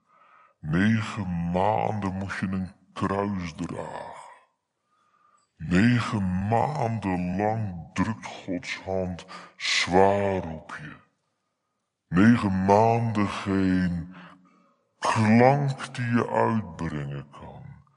Negen maanden moest je een kruis dragen. Negen maanden lang drukt Gods hand zwaar op je. Negen maanden geen klank die je uitbrengen kan.